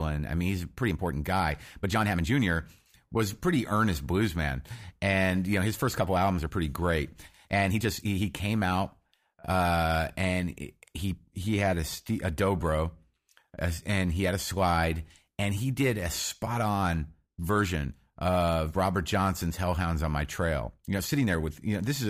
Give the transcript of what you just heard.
I mean he's a pretty important guy but John Hammond jr was a pretty earnest blues man and you know his first couple albums are pretty great and he just he, he came out uh and it, he he had a, st- a dobro, and he had a slide, and he did a spot-on version of Robert Johnson's "Hellhounds on My Trail." You know, sitting there with you know, this is